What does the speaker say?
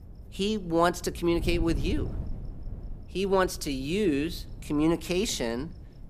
He wants to communicate with you. He wants to use communication